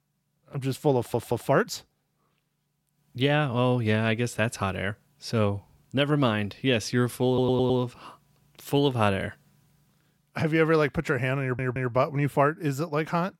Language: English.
I'm just full of farts. Yeah. Oh, yeah. I guess that's hot air. So never mind. Yes, you're full of full of hot air. Have you ever like put your hand on your butt when you fart? Is it like hot